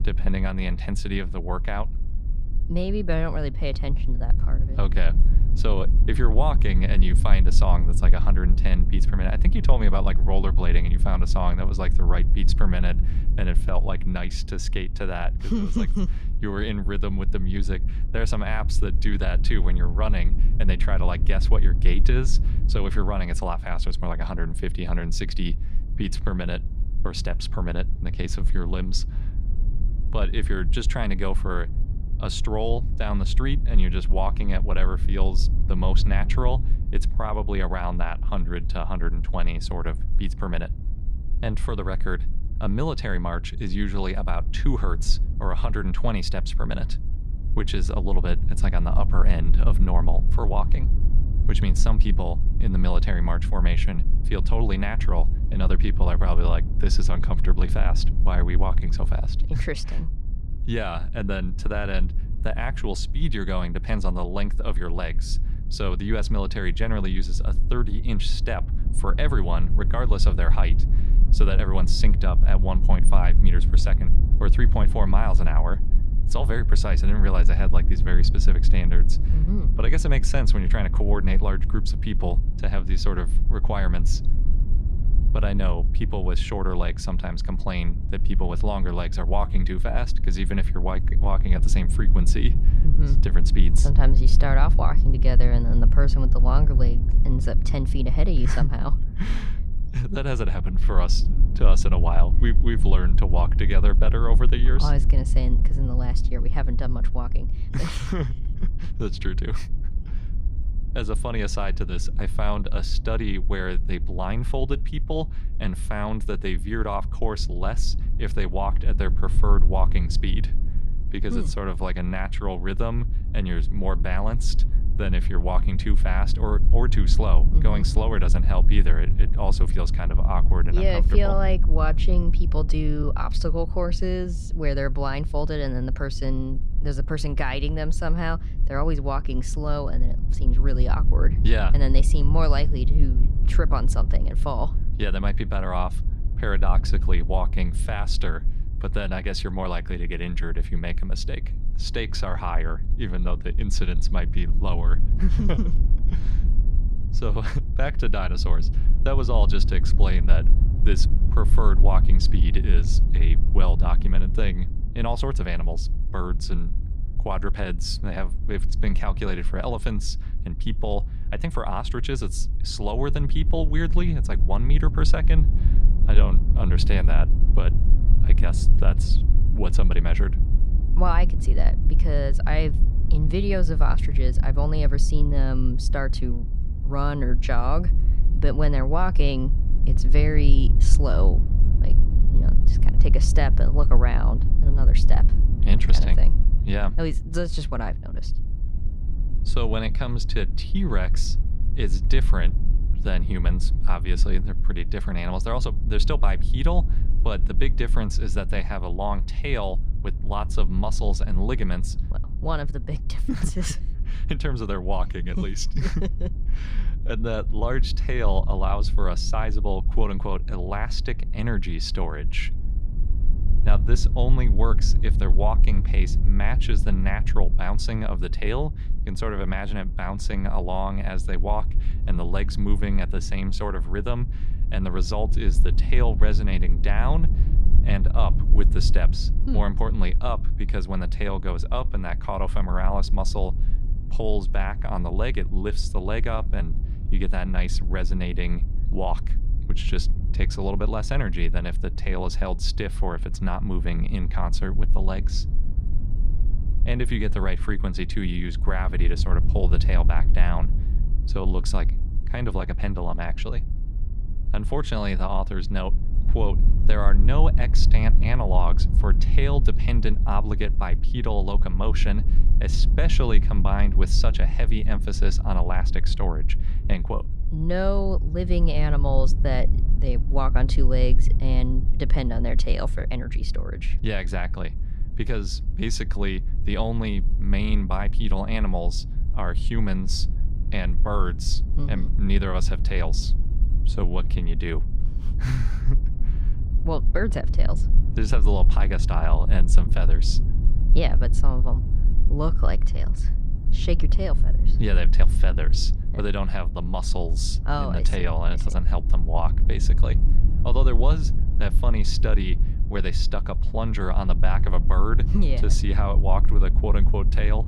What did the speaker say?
depending on the intensity of the workout? Maybe, but I don't really pay attention to that part of it. Okay. So, if you're walking and you find a song that's like 110 beats per minute, I think you told me about like rollerblading and you found a song that was like the right beats per minute and it felt like nice to skate to that because it was like you were in rhythm with the music. There are some apps that do that too when you're running and they try to like guess what your gait is. So, if you're running, it's a lot faster. It's more like 150, 160 beats per minute or steps per minute in the case of your limbs. But if you're just trying to go for, a stroll down the street, and you're just walking at whatever feels the most natural, it's probably around that 100 to 120 sort of beats per minute. And for the record, a military march is usually about two hertz or 120 steps per minute, which is a little bit, it's like on the upper end of normal for walking, which means some people in the military march formation feel totally natural, and other people are probably like, this is uncomfortably fast. Why are we walking so fast? Interesting. Yeah. And then to that end, the actual speed you're going depends on the length of your legs. So the US military generally uses a 30 inch step for everyone, regardless of their height, so that everyone's synced up at 1.5 meters per second or 3.4 miles an hour. It's all very precise. I didn't realize they had like these very specific standards. Mm-hmm. But I guess it makes sense when you're trying to coordinate large groups of people to have these sort of requirements. But I know people with shorter legs sometimes complain that people with longer legs are walking too fast because even if you're w- walking at the same frequency, mm-hmm. it's different speeds. Sometimes you start off walking together and then the person with the longer legs ends up 10 feet ahead of you somehow. that hasn't happened for us to us in a while. We, we've learned to walk together better over the years. I was going to say because in the last year we haven't done much walking. That's true, too. As a funny aside to this, I found a study where they blindfolded people and found that they veered off course less if they walked at their preferred walking speed. Because hmm. it's sort of like a natural rhythm and you're more balanced than if you're walking too fast or or too slow. Mm-hmm. Going slower doesn't help either. It, it also feels kind of awkward and yeah, uncomfortable. I feel like watching people do obstacle courses where they're blindfolded and then the person... There's a person guiding them somehow. They're always walking slow and then it seems really awkward. Yeah. And then they seem more likely to trip on something and fall. Yeah. They might be better off paradoxically walking faster, but then I guess you're more likely to get injured if you make a mistake. Stakes are higher, even though the incidence might be lower. so back to dinosaurs. That was all just to explain that this preferred walking speed is a well documented thing. In all sorts of animals, birds and quadrupeds, they have it's been calculated for elephants and people. I think for ostriches, it's slower than people, weirdly, it's like one meter per second. I don't understand that, but I guess that's what somebody measured. Well, I could see that because i've in videos of ostriches, I've only ever seen them start to run or jog, but when they're walking, it's very slow you know just kind of take a step and look around and another step interesting kind of thing. yeah at least that's just what i've noticed so when it comes to t-rex it's different than humans obviously and they're pretty different animals they're also they're still bipedal but the big difference is that they have a long tail with lots of muscles and ligaments well, one of the big differences in terms of their walking at least And that large tail allows for a sizable, quote unquote, elastic energy storage. Now, this only works if their walking pace matches the natural bouncing of the tail. You can sort of imagine it bouncing along as they walk and the legs moving at the same sort of rhythm. And the result is the tail resonating down and up with the steps. Hmm. More importantly, up, because when the tail goes up and that caudofemoralis muscle pulls back on the leg, it lifts the leg up and you get that nice resonating walk which just takes a little bit less energy than if the tail is held stiff or if it's not moving in concert with the legs and if you get the right frequency too you use gravity to sort of pull the tail back down so it looks like kind of like a pendulum actually unfortunately the author's note quote there are no extant analogs for tail dependent obligate bipedal locomotion especially combined with such a heavy emphasis on elastic storage. End quote. No living animals that they walk on two legs and depend on their tail for energy storage. Yeah, exactly. Because basically the only main bipedal animals are humans and birds mm-hmm. and neither of us have tails. So what can you do? well birds have tails. They just have the little piga style and some feathers. Yeah, but some of them. Look like tails. Shake your tail feathers. Yeah, they have tail feathers, yeah. or they don't have the muscles oh, in the I tail, see. and I it see. doesn't help them walk, basically. Although there was that funny study where they stuck a plunger on the back of a bird yeah. to see how it walked with a quote unquote tail.